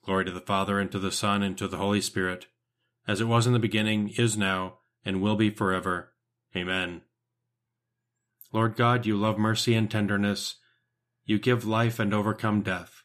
Glory to the Father, and to the Son, and to the Holy Spirit, as it was in the beginning, is now, and will be forever. Amen. Lord God, you love mercy and tenderness. You give life and overcome death.